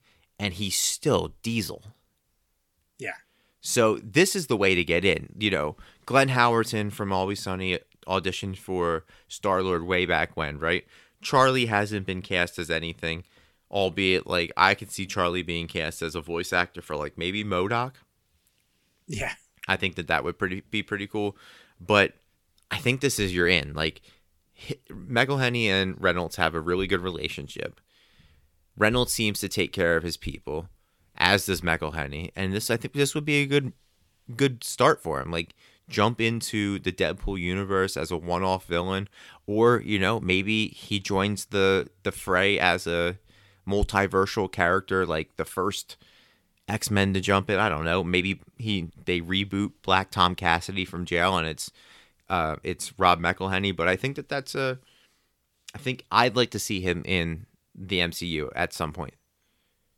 and he's still Diesel. Yeah. So this is the way to get in, you know. Glenn Howerton from Always Sunny auditioned for Star Lord way back when, right? Charlie hasn't been cast as anything, albeit like I could see Charlie being cast as a voice actor for like maybe Modoc. Yeah. I think that that would pretty be pretty cool, but I think this is your in. Like Megalhenny and Reynolds have a really good relationship. Reynolds seems to take care of his people, as does McElhenney, and this I think this would be a good, good start for him. Like jump into the Deadpool universe as a one-off villain, or you know maybe he joins the the fray as a multiversal character, like the first X Men to jump in. I don't know. Maybe he they reboot Black Tom Cassidy from jail, and it's uh it's Rob McElhenney. But I think that that's a, I think I'd like to see him in. The MCU at some point,